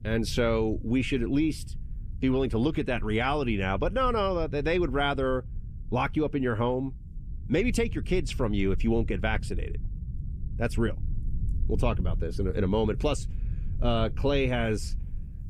And so we should at least be willing to look at that reality now. But no, no, they would rather lock you up in your home. Maybe take your kids from you if you won't get vaccinated. That's real. We'll talk about this in a, in a moment. Plus, uh, Clay has